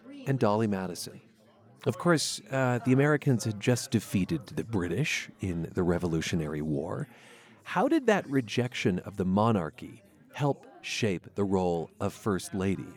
and dolly madison of course uh, the americans had just defeated the british in the revolutionary war how did that rejection of the monarchy help shape the role of first lady